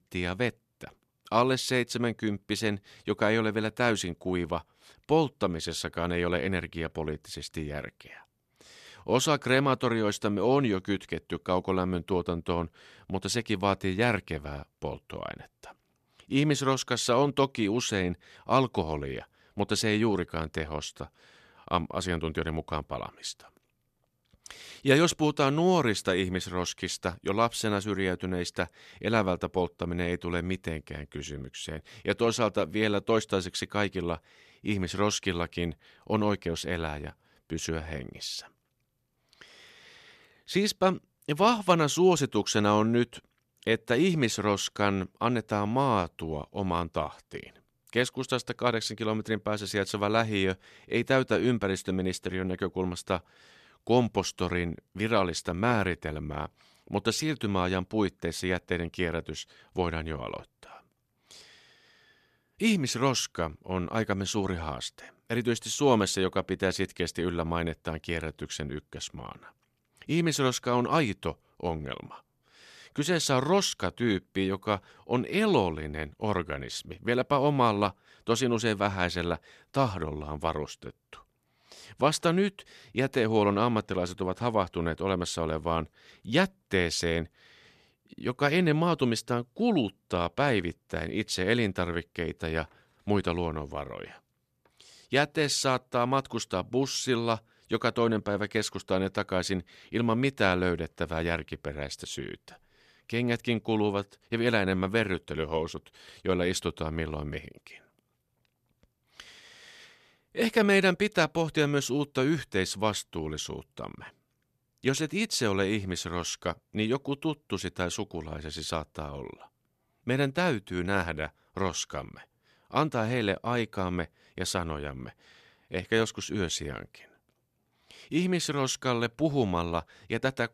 vettä. Alle 70, joka ei ole vielä täysin kuiva, polttamisessakaan ei ole energiapoliittisesti järkeä. Osa krematorioistamme on jo kytketty kaukolämmön tuotantoon, mutta sekin vaatii järkevää polttoainetta. Ihmisroskassa on toki usein alkoholia, mutta se ei juurikaan tehosta asiantuntijoiden mukaan palamista. Ja jos puhutaan nuorista ihmisroskista, jo lapsena syrjäytyneistä, elävältä polttaminen ei tule mitenkään kysymykseen. Ja toisaalta vielä toistaiseksi kaikilla ihmisroskillakin on oikeus elää ja pysyä hengissä. Siispä vahvana suosituksena on nyt, että ihmisroskan annetaan maatua omaan tahtiin. Keskustasta kahdeksan kilometrin päässä sijaitseva lähiö ei täytä ympäristöministeriön näkökulmasta kompostorin virallista määritelmää, mutta siirtymäajan puitteissa jätteiden kierrätys voidaan jo aloittaa. Ihmisroska on aikamme suuri haaste, erityisesti Suomessa, joka pitää sitkeästi yllä mainettaan kierrätyksen ykkösmaana. Ihmisroska on aito ongelma. Kyseessä on roskatyyppi, joka on elollinen organismi, vieläpä omalla, tosin usein vähäisellä tahdollaan varustettu. Vasta nyt jätehuollon ammattilaiset ovat havahtuneet olemassa olevaan jätteeseen, joka ennen maatumistaan kuluttaa päivittäin itse elintarvikkeita ja muita luonnonvaroja. Jäte saattaa matkustaa bussilla, joka toinen päivä keskustaa ne takaisin ilman mitään löydettävää järkiperäistä syytä. Kengätkin kuluvat ja vielä enemmän verryttelyhousut, joilla istutaan milloin mihinkin. Ehkä meidän pitää pohtia myös uutta yhteisvastuullisuuttamme. Jos et itse ole ihmisroska, niin joku tuttu tai sukulaisesi saattaa olla. Meidän täytyy nähdä roskamme, antaa heille aikaamme ja sanojamme, ehkä joskus yösiankin. Ihmisroskalle puhumalla ja tätä